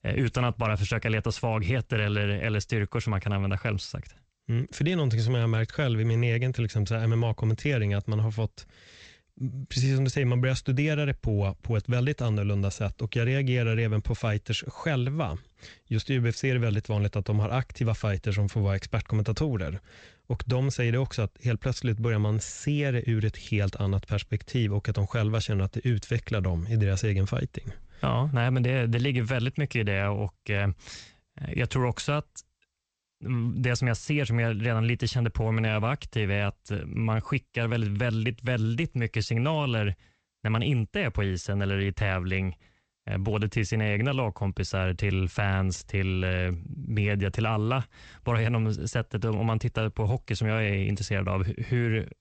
eh, utan att bara försöka leta svagheter eller, eller styrkor som man kan använda själv som sagt. Mm, för det är någonting som jag har märkt själv i min egen till exempel, så här MMA-kommentering, att man har fått Precis som du säger, man börjar studera det på, på ett väldigt annorlunda sätt och jag reagerar även på fighters själva. Just i UBFC är det väldigt vanligt att de har aktiva fighters som får vara expertkommentatorer. Och de säger det också, att helt plötsligt börjar man se det ur ett helt annat perspektiv och att de själva känner att det utvecklar dem i deras egen fighting. Ja, nej, men det, det ligger väldigt mycket i det och eh, jag tror också att det som jag ser, som jag redan lite kände på när jag var aktiv, är att man skickar väldigt, väldigt, väldigt mycket signaler när man inte är på isen eller i tävling. Både till sina egna lagkompisar, till fans, till media, till alla. Bara genom sättet, om man tittar på hockey som jag är intresserad av, hur